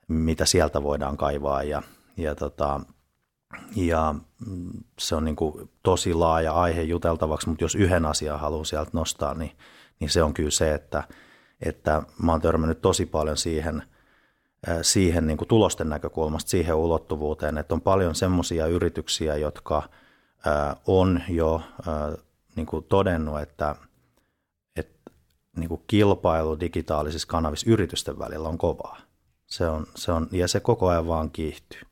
mitä sieltä voidaan kaivaa. Ja, ja, tota, ja se on niin tosi laaja aihe juteltavaksi, mutta jos yhden asian haluaa sieltä nostaa, niin, niin se on kyllä se, että, että mä oon törmännyt tosi paljon siihen, siihen niin kuin tulosten näkökulmasta, siihen ulottuvuuteen, että on paljon semmoisia yrityksiä, jotka ää, on jo ää, niin kuin todennut, että, että niin kuin kilpailu digitaalisissa kanavissa yritysten välillä on kovaa. Se on, se on, ja se koko ajan vaan kiihtyy.